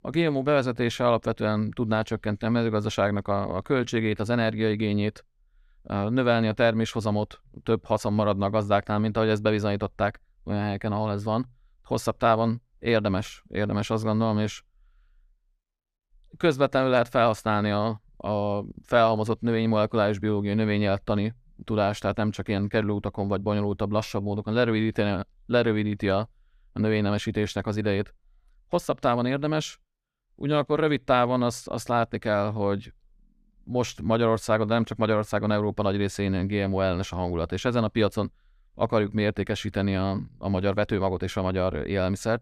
a, GMO bevezetése alapvetően tudná csökkenteni a mezőgazdaságnak a, a, költségét, az energiaigényét, növelni a terméshozamot, több haszon maradnak a gazdáknál, mint ahogy ezt bebizonyították olyan helyeken, ahol ez van. Hosszabb távon érdemes, érdemes azt gondolom, és Közvetlenül lehet felhasználni a, a felhalmozott növény molekuláris biológiai, növényeltani tudást, tehát nem csak ilyen kerül utakon vagy bonyolultabb, lassabb módokon lerövidíti, lerövidíti a, a növénynemesítésnek az idejét. Hosszabb távon érdemes, ugyanakkor rövid távon azt, azt látni kell, hogy most Magyarországon, de nem csak Magyarországon, Európa nagy részén GMO ellenes a hangulat, és ezen a piacon akarjuk mértékesíteni a, a magyar vetőmagot és a magyar